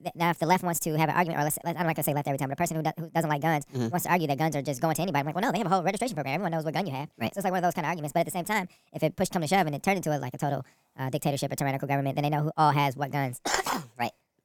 now, if the left wants to have an argument or let's let's I don't like gonna say left every time, but a person who do, who doesn't like guns mm-hmm. wants to argue that guns are just going to anybody, I'm like, well, no, they have a whole registration program, everyone knows what gun you have, right, so it's like one of those kind of arguments, but at the same time, if it pushed come to shove and it turned into a like a total uh, dictatorship or tyrannical government then they know who all has what guns right